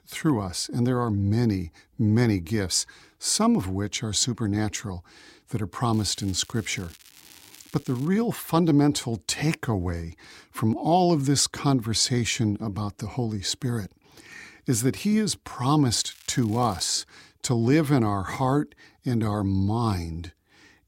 through us and there are many many gifts some of which are supernatural that are promised in scripture but the real fundamental takeaway from all of this conversation about the Holy Spirit is that He is promised to us to live in our heart and our mind